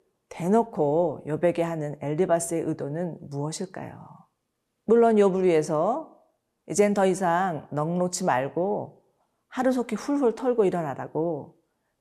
대놓고 욕에게 하는 엘리바스의 의도는 무엇일까요? 물론 욕을 위해서 이젠 더 이상 넋 놓지 말고 하루속히 훌훌 털고 일어나라고